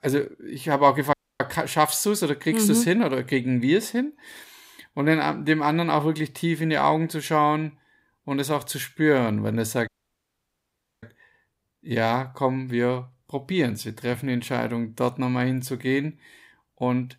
also ich habe auch gefragt, schaffst du es oder kriegst du mhm. es hin oder kriegen wir es hin? Und dann dem anderen auch wirklich tief in die Augen zu schauen und es auch zu spüren, wenn er sagt, ja, komm, wir probieren es. Wir treffen die Entscheidung, dort nochmal hinzugehen. Und,